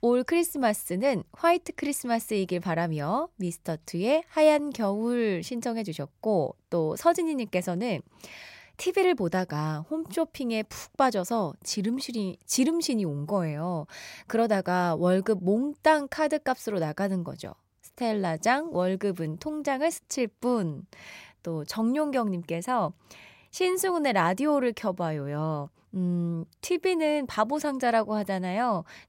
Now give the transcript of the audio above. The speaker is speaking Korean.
크리스마스는 화이트 크리스마스이길 바라며 미스터 2의 하얀 겨울 신청해 주셨고 또 서진이 님께서는 TV를 보다가 홈쇼핑에 푹 빠져서 지름신이 지름신이 온 거예요. 그러다가 월급 몽땅 카드값으로 나가는 거죠. 스텔라장 월급은 통장을 스칠 뿐. 또 정용경 님께서 신승훈의 라디오를 켜봐요. 음, TV는 바보상자라고 하잖아요.